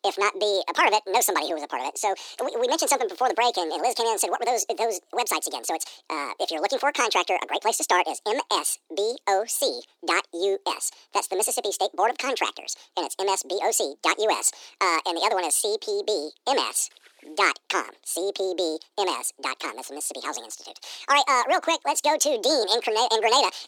if not be a part of it know somebody who was a part of it so we we mentioned something before the break and and liz came in and said what were those those websites again so it's uh, if you're looking for a contractor, a great place to start is msboc.us. That's the Mississippi State Board of Contractors, and it's msboc.us. Uh, and the other one is cpbms.com, cpbms ms com. That's the Mississippi Housing Institute. All right, uh, real quick, let's go to Dean in Grenada, in Grenada,